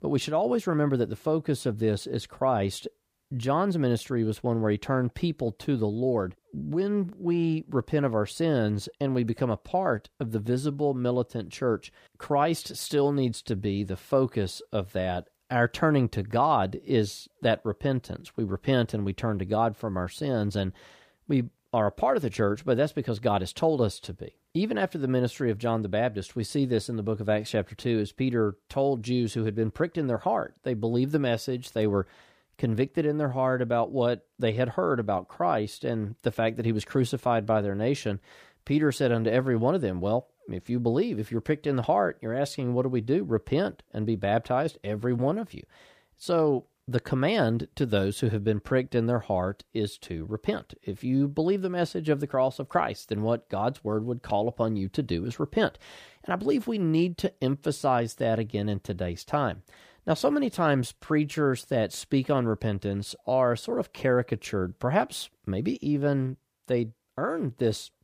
we should always remember that the focus of this is Christ. John's ministry was one where he turned people to the Lord. When we repent of our sins and we become a part of the visible militant church, Christ still needs to be the focus of that. Our turning to God is that repentance. We repent and we turn to God from our sins. And we are a part of the church but that's because god has told us to be even after the ministry of john the baptist we see this in the book of acts chapter 2 as peter told jews who had been pricked in their heart they believed the message they were convicted in their heart about what they had heard about christ and the fact that he was crucified by their nation peter said unto every one of them well if you believe if you're pricked in the heart you're asking what do we do repent and be baptized every one of you so the command to those who have been pricked in their heart is to repent. If you believe the message of the cross of Christ, then what God's word would call upon you to do is repent. And I believe we need to emphasize that again in today's time. Now, so many times, preachers that speak on repentance are sort of caricatured, perhaps maybe even they earned this